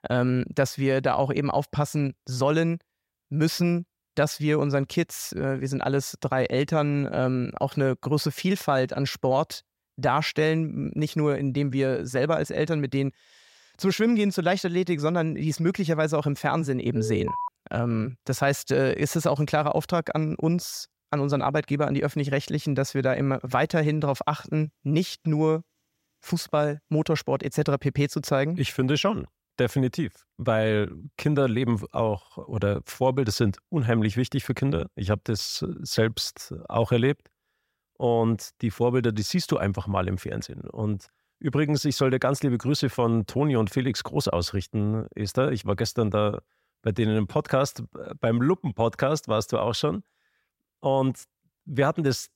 dass wir da auch eben aufpassen sollen, müssen, dass wir unseren Kids, wir sind alles drei Eltern, auch eine große Vielfalt an Sport darstellen, nicht nur indem wir selber als Eltern mit denen zum Schwimmen gehen, zur Leichtathletik, sondern die es möglicherweise auch im Fernsehen eben sehen. Das heißt, ist es auch ein klarer Auftrag an uns, an unseren Arbeitgeber, an die Öffentlich-Rechtlichen, dass wir da immer weiterhin darauf achten, nicht nur Fußball, Motorsport etc. pp. zu zeigen? Ich finde schon, definitiv. Weil Kinder leben auch, oder Vorbilder sind unheimlich wichtig für Kinder. Ich habe das selbst auch erlebt. Und die Vorbilder, die siehst du einfach mal im Fernsehen. Und übrigens, ich soll dir ganz liebe Grüße von Toni und Felix Groß ausrichten, Esther. Ich war gestern da. Bei denen im Podcast, beim Luppen-Podcast warst du auch schon. Und wir hatten das,